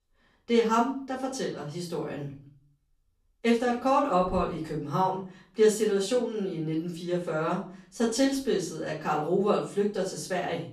Det er ham, der fortæller historien. Efter et kort ophold i København bliver situationen i 1944 så tilspidset, at Karl Rovold flygter til Sverige.